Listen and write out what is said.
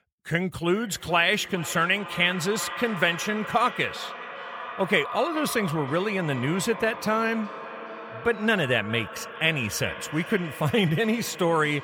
concludes clash concerning Kansas convention caucus. Okay, all of those things were really in the news at that time, but none of that makes any sense. We couldn't find any story